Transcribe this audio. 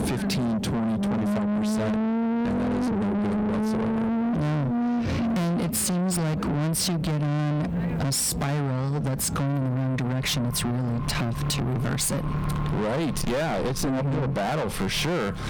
15, 20, 25%. And that is no good whatsoever. No. And it seems like once you get on, a spiral that's going in the wrong direction, it's really tough to reverse it. Right. Yeah. It's an mm-hmm. uphill battle for sure.